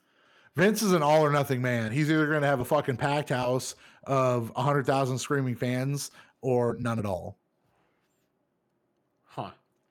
Vince is an all or nothing man. He's either going to have a fucking packed house of a hundred thousand screaming fans or none at all. Huh.